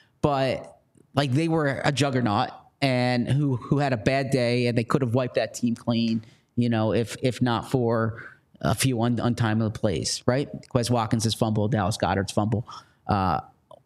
but like they were a juggernaut and who who had a bad day and they could have wiped that team clean you know if if not for a few untimely un- plays right cause watkins' fumble dallas goddard's fumble Uh,